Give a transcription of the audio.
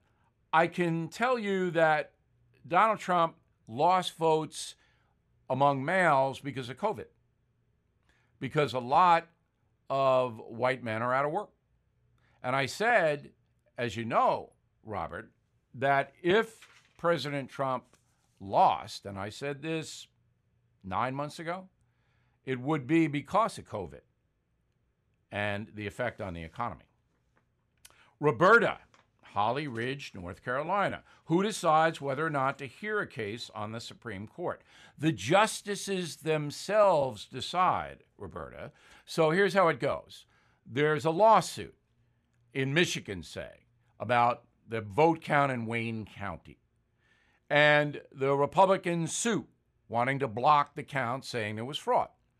I can tell you that Donald Trump lost votes among males because of COVID, because a lot of white men are out of work. And I said, as you know, Robert, that if President Trump lost, and I said this 9 months ago, it would be because of COVID and the effect on the economy. Roberta, Holly Ridge, North Carolina. Who decides whether or not to hear a case on the Supreme Court? The justices themselves decide, Roberta. So here's how it goes. There's a lawsuit in Michigan saying about the vote count in wayne county and the republican suit wanting to block the count saying it was fraud